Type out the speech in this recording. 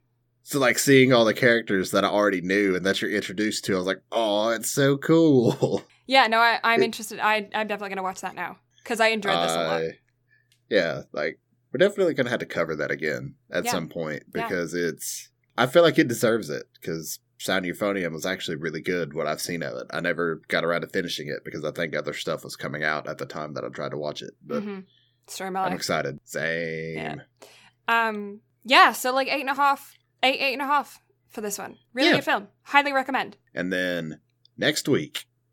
So, like, seeing all the characters that I already knew and that you're introduced to, I was like, oh, it's so cool. Yeah, no, I, I'm it, interested. I, I'm definitely going to watch that now because I enjoyed this I, a lot. Yeah. Like, we're definitely going to have to cover that again at yeah. some point because yeah. it's, I feel like it deserves it because. Sound Euphonium was actually really good, what I've seen of it. I never got around to finishing it because I think other stuff was coming out at the time that I tried to watch it. But mm-hmm. I'm excited. Same. Yeah. Um, yeah, so like eight and a half, eight, eight and a half for this one. Really yeah. good film. Highly recommend. And then next week,